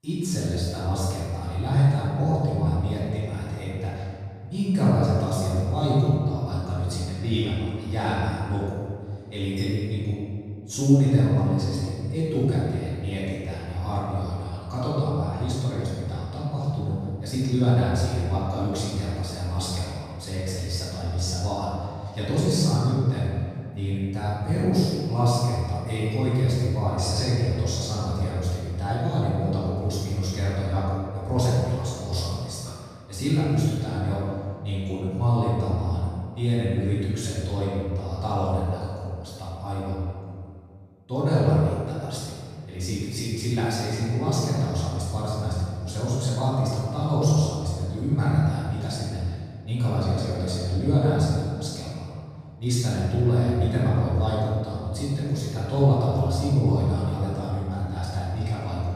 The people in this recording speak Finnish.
itselle sitä laskentaa, eli lähdetään pohtimaan ja miettimään, että, hei, että minkälaiset asiat vaikuttaa vaikka nyt sinne viiven alle jäävään lukuun, eli, eli niin kuin suunnitelmallisesti etukäteen mietitään ja arvioidaan, katsotaan vähän historiasta, mitä on tapahtunut, ja sitten lyödään siihen vaikka yksinkertaiseen laskelmaan, on se Excelissä tai missä vaan. Ja tosissaan nytten, niin tämä peruslaskenta ei oikeasti vaadissa. senkin jo tuossa sanoit hienosti, niin tämä ei vaadi muuta kuin plus-miinus kertojaku ja prosenttilaskuosaamista. Ja sillä pystytään jo niin mallintamaan pienen yrityksen toimintaa talouden näkökulmasta aivan niin todella riittävästi. Eli siitä, sillä se ei siihen kuin laskentaosaamista varsinaisesti, mutta kun se, os, se vaatii sitä talousosaamista, me ymmärretään, että mitä sinne, minkälaisia asioita sinne lyödään sinne laskelmaan, mistä ne tulee, miten mä voin vaikuttaa, mutta sitten kun sitä tolla tavalla simuloidaan, niin aletaan ymmärtää sitä, että mikä